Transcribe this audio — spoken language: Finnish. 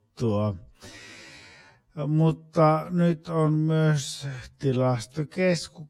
Mutta nyt on myös